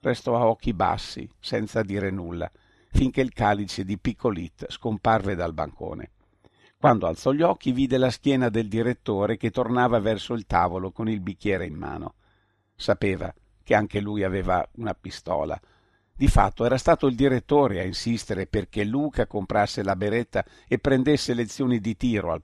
Restò a occhi bassi, senza dire nulla. Finché il calice di Piccolit scomparve dal bancone. Quando alzò gli occhi, vide la schiena del direttore che tornava verso il tavolo con il bicchiere in mano. Sapeva che anche lui aveva una pistola. Di fatto era stato il direttore a insistere perché Luca comprasse la beretta e prendesse lezioni di tiro al